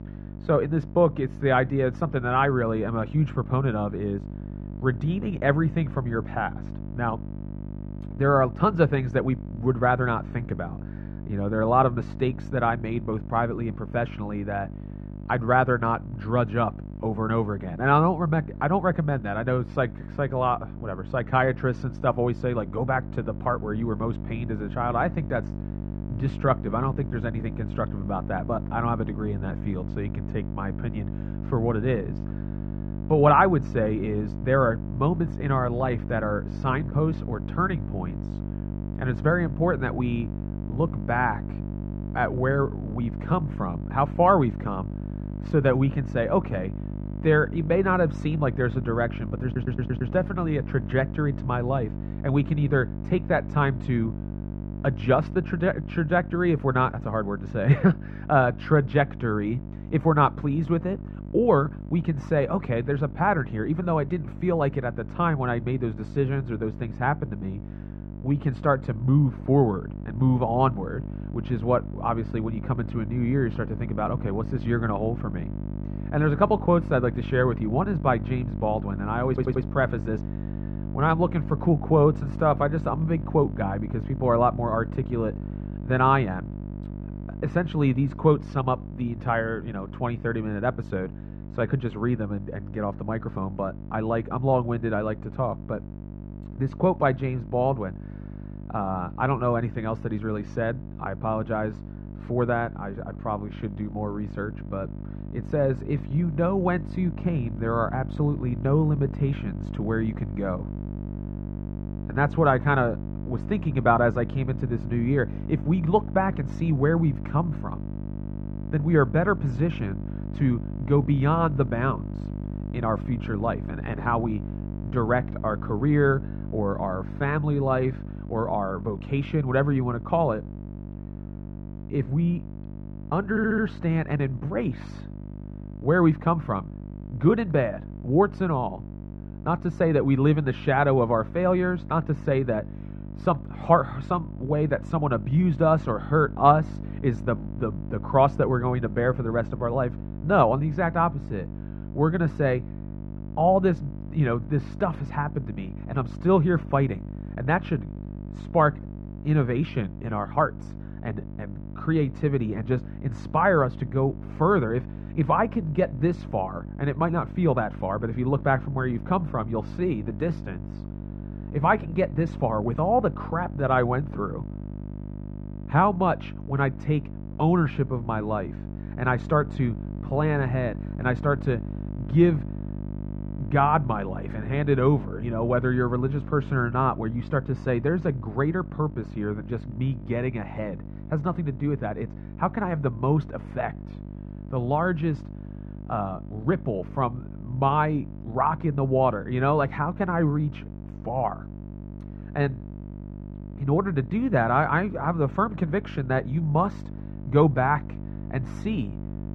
So in this book, it's the idea, it's something that I really am a huge proponent of is redeeming everything from your past. Now, there are tons of things that we would rather not think about. You know, there are a lot of mistakes that I made both privately and professionally that I'd rather not drudge up over and over again. And I don't re- I don't recommend that. I know psych psycho whatever psychiatrists and stuff always say, like, go back to the part where you were most pained as a child. I think that's destructive. I don't think there's anything constructive about that, but I don't have a degree in that field, so you can take my opinion for what it is. But what I would say is there are moments in our life that are signposts or turning points. And it's very important that we look back at where we've come from, how far we've come, so that we can say, okay, there it may not have seemed like there's a direction, but there's definitely a trajectory to my life. And we can either take that time to Adjust the trage- trajectory if we're not that's a hard word to say. uh, trajectory if we're not pleased with it, or we can say, Okay, there's a pattern here, even though I didn't feel like it at the time when I made those decisions or those things happened to me. We can start to move forward and move onward, which is what obviously when you come into a new year, you start to think about, Okay, what's this year going to hold for me? And there's a couple quotes that I'd like to share with you. One is by James Baldwin, and I always preface this when i'm looking for cool quotes and stuff, i just am a big quote guy because people are a lot more articulate than i am. essentially, these quotes sum up the entire, you know, 20, 30-minute episode. so i could just read them and, and get off the microphone, but i like, i'm long-winded. i like to talk. but this quote by james baldwin, uh, i don't know anything else that he's really said. i apologize for that. I, I probably should do more research. but it says, if you know whence you came, there are absolutely no limitations to where you can go. And that's what I kind of was thinking about as I came into this new year. If we look back and see where we've come from, then we are better positioned to go beyond the bounds in our future life and, and how we direct our career or our family life or our vocation, whatever you want to call it. If we understand and embrace where we've come from, good and bad, warts and all not to say that we live in the shadow of our failures not to say that some, heart, some way that someone abused us or hurt us is the, the, the cross that we're going to bear for the rest of our life no on the exact opposite we're going to say all this you know this stuff has happened to me and i'm still here fighting and that should spark innovation in our hearts and and creativity and just inspire us to go further if if i can get this far and it might not feel that far but if you look back from where you've come from you'll see the distance if i can get this far with all the crap that i went through how much when i take ownership of my life and i start to plan ahead and i start to give God, my life, and hand it over, you know, whether you're a religious person or not, where you start to say, there's a greater purpose here than just me getting ahead. It has nothing to do with that. It's how can I have the most effect, the largest uh, ripple from my rock in the water, you know, like how can I reach far? And in order to do that, I, I have the firm conviction that you must go back and see.